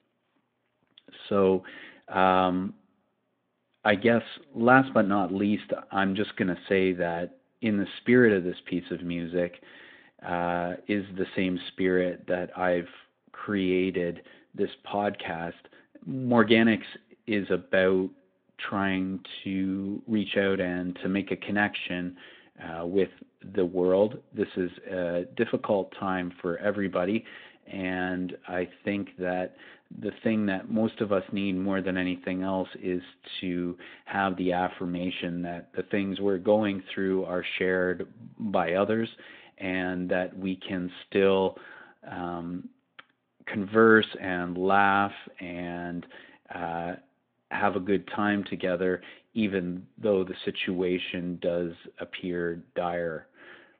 So, um, I guess last but not least, I'm just going to say that in the spirit of this piece of music uh, is the same spirit that I've created this podcast. Morganics is about trying to reach out and to make a connection uh, with the world. This is a difficult time for everybody. And I think that the thing that most of us need more than anything else is to have the affirmation that the things we're going through are shared by others and that we can still, um, Converse and laugh and uh, have a good time together, even though the situation does appear dire. Uh,